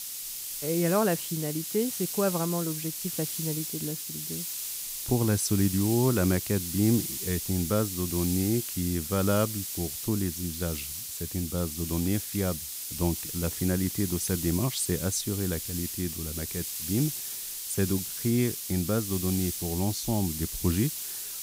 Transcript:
Et alors la finalité, c'est quoi vraiment l'objectif, la finalité de la Solidio? Pour la Solidio, la maquette BIM est une base de données qui est valable pour tous les usages. C'est une base de données fiable. Donc la finalité de cette démarche, c'est assurer la qualité de la maquette BIM, c'est de créer une base de données pour l'ensemble des projets.